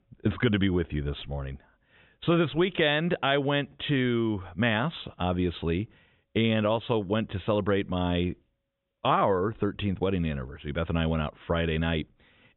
it's good to be with you this morning. So this weekend, I went to mass, obviously, and also went to celebrate my our thirteenth wedding anniversary. Beth and I went out Friday night,